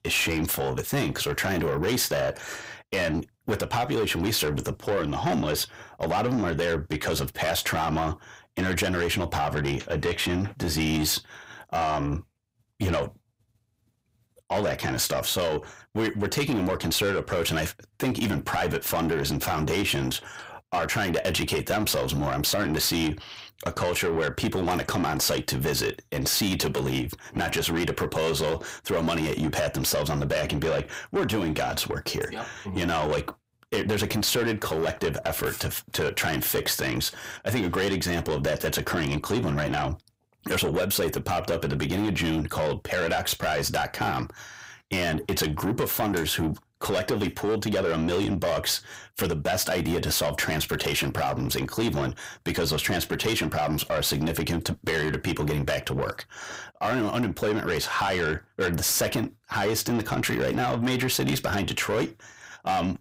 as shameful of a thing because we're trying to erase that. And with the population we serve, with the poor and the homeless, a lot of them are there because of past trauma, intergenerational poverty, addiction, disease. Um, you know, all that kind of stuff. So, we're taking a more concerted approach. And I think even private funders and foundations are trying to educate themselves more. I'm starting to see a culture where people want to come on site to visit and see to believe, not just read a proposal, throw money at you, pat themselves on the back, and be like, we're doing God's work here. Yep. Mm-hmm. You know, like it, there's a concerted collective effort to, to try and fix things. I think a great example of that that's occurring in Cleveland right now. There's a website that popped up at the beginning of June called paradoxprize.com. And it's a group of funders who collectively pulled together a million bucks for the best idea to solve transportation problems in Cleveland, because those transportation problems are a significant barrier to people getting back to work. Our unemployment rate is higher or the second highest in the country right now of major cities behind Detroit. Um,